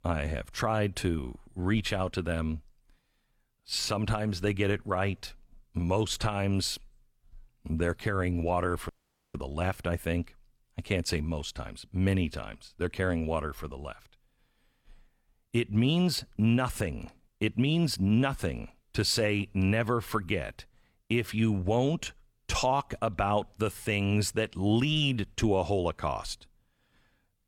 I have tried to reach out to them. Sometimes they get it right. Most times they're carrying water for the left, I think. I can't say most times, many times they're carrying water for the left. It means nothing. It means nothing. To say never forget if you won't talk about the things that lead to a Holocaust.